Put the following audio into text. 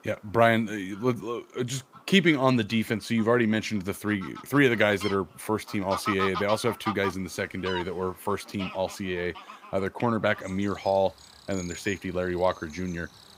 Yeah, Brian, just keeping on the defense so you've already mentioned the three three of the guys that are first team All-CAA they also have two guys in the secondary that were first team All-CAA uh, their cornerback Amir Hall and then their safety Larry Walker Jr.